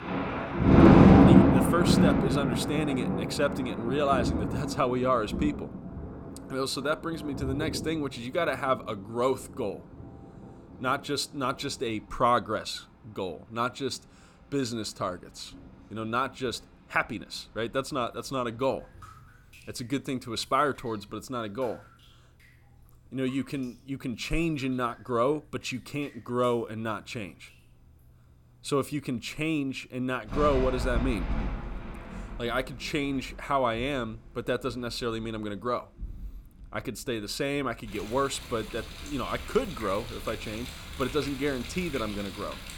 and the first step is understanding it and accepting it and realizing that that's how we are as people and so that brings me to the next thing which is you got to have a growth goal not just, not just a progress goal not just business targets you know not just happiness right that's not that's not a goal it's a good thing to aspire towards but it's not a goal you know you can you can change and not grow but you can't grow and not change so, if you can change and not grow, what does that mean? Like, I could change how I am, but that doesn't necessarily mean I'm gonna grow. I could stay the same, I could get worse, but that, you know, I could grow if I change, but it doesn't guarantee that I'm gonna grow.